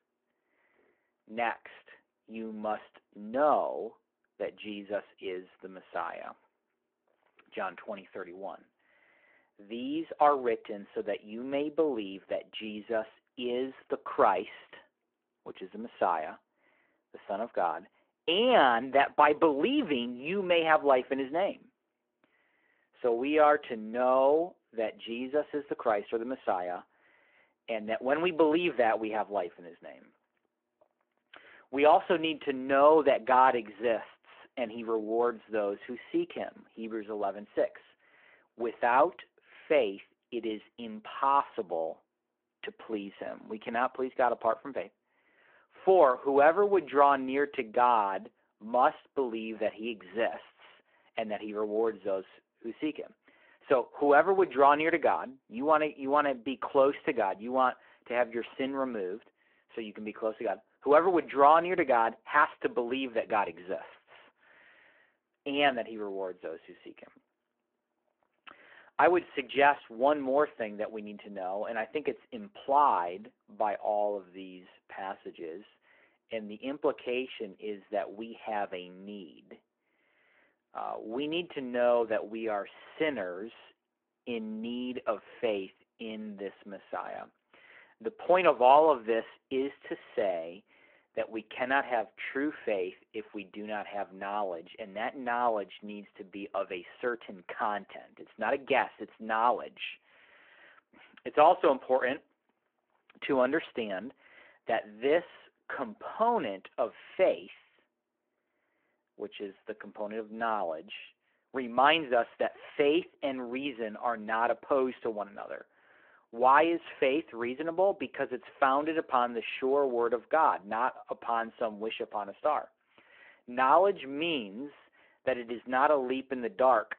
Next, you must know that Jesus is the Messiah. John 20, 31. These are written so that you may believe that Jesus is the Christ, which is the Messiah, the Son of God and that by believing you may have life in his name. So we are to know that Jesus is the Christ or the Messiah and that when we believe that we have life in his name. We also need to know that God exists and he rewards those who seek him. Hebrews 11:6. Without faith it is impossible to please him. We cannot please God apart from faith for whoever would draw near to god must believe that he exists and that he rewards those who seek him so whoever would draw near to god you want to you be close to god you want to have your sin removed so you can be close to god whoever would draw near to god has to believe that god exists and that he rewards those who seek him I would suggest one more thing that we need to know, and I think it's implied by all of these passages, and the implication is that we have a need. Uh, we need to know that we are sinners in need of faith in this Messiah. The point of all of this is to say. That we cannot have true faith if we do not have knowledge, and that knowledge needs to be of a certain content. It's not a guess, it's knowledge. It's also important to understand that this component of faith, which is the component of knowledge, reminds us that faith and reason are not opposed to one another. Why is faith reasonable? Because it's founded upon the sure word of God, not upon some wish upon a star. Knowledge means that it is not a leap in the dark,